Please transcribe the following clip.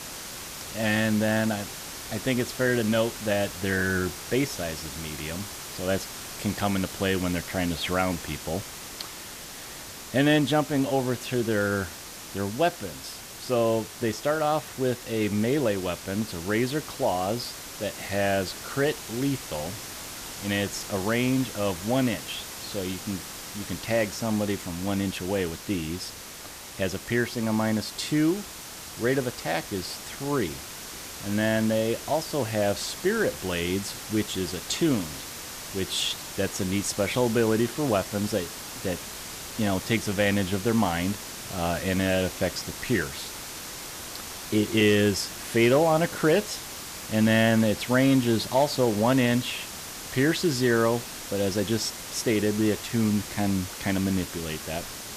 And then I I think it's fair to note that their base size is medium, so that can come into play when they're trying to surround people. And then jumping over to their their weapons, so they start off with a melee weapon. It's a razor claws that has crit lethal, and it's a range of one inch, so you can. You can tag somebody from one inch away with these. Has a piercing of minus two, rate of attack is three, and then they also have spirit blades, which is attuned, which that's a neat special ability for weapons that that you know takes advantage of their mind uh, and it affects the pierce. It is fatal on a crit, and then its range is also one inch. Pierce is zero, but as I just Stated the attuned can kind of manipulate that